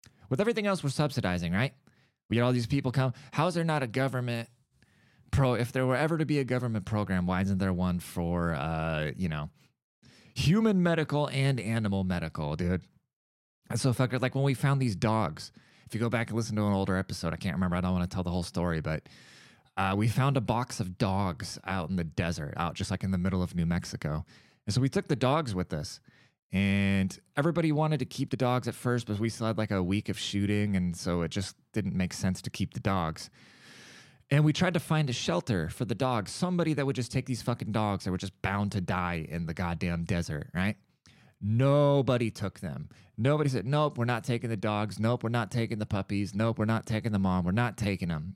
With everything else, we're subsidizing, right? We get all these people come. How is there not a government pro? If there were ever to be a government program, why isn't there one for, uh, you know, human medical and animal medical, dude? And so, fuck it. Like, when we found these dogs, if you go back and listen to an older episode, I can't remember. I don't want to tell the whole story, but. Uh, we found a box of dogs out in the desert, out just like in the middle of New Mexico. And so we took the dogs with us. And everybody wanted to keep the dogs at first, but we still had like a week of shooting. And so it just didn't make sense to keep the dogs. And we tried to find a shelter for the dogs somebody that would just take these fucking dogs that were just bound to die in the goddamn desert, right? Nobody took them. Nobody said, nope, we're not taking the dogs. Nope, we're not taking the puppies. Nope, we're not taking the mom. We're not taking them.